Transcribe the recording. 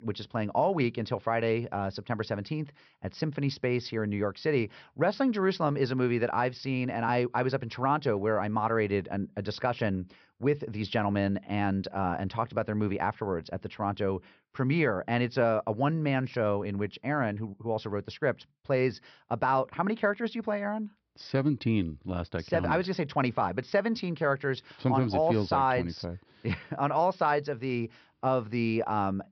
which is playing all week until Friday, uh, September seventeenth, at Symphony Space here in New York City. Wrestling Jerusalem is a movie that I've seen, and i, I was up in Toronto where I moderated an, a discussion with these gentlemen and uh, and talked about their movie afterwards at the Toronto. Premiere and it's a, a one man show in which Aaron, who who also wrote the script, plays about how many characters do you play, Aaron? Seventeen last I counted. Seven. I was going to say twenty five, but seventeen characters Sometimes on it all feels sides, like on all sides of the of the um,